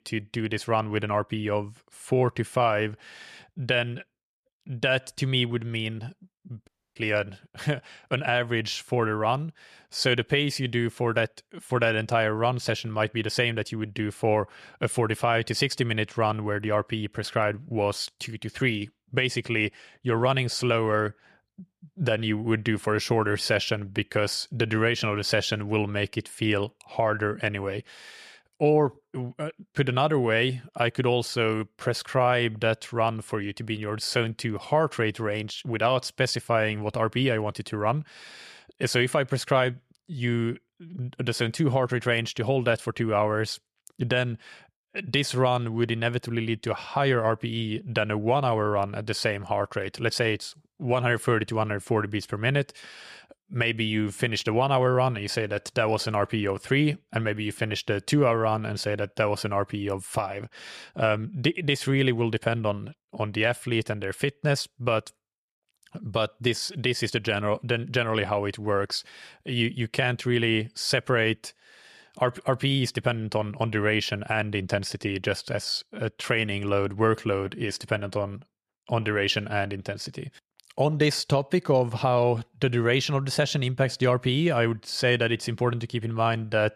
to do this run with an RPE of 4 to 5, then that to me would mean basically an an average for the run. So the pace you do for that for that entire run session might be the same that you would do for a 45 to 60-minute run where the RPE prescribed was 2 to 3. Basically, you're running slower than you would do for a shorter session because the duration of the session will make it feel harder anyway. Or uh, put another way, I could also prescribe that run for you to be in your zone two heart rate range without specifying what RPE I wanted to run. So if I prescribe you the zone two heart rate range to hold that for two hours, then this run would inevitably lead to a higher rpe than a one hour run at the same heart rate let's say it's 130 to 140 beats per minute maybe you finish the one hour run and you say that that was an rpe of 3 and maybe you finish the two hour run and say that that was an rpe of 5 um, th- this really will depend on, on the athlete and their fitness but but this this is the general the, generally how it works You you can't really separate RPE is dependent on on duration and intensity just as a training load workload is dependent on on duration and intensity. On this topic of how the duration of the session impacts the RPE, I would say that it's important to keep in mind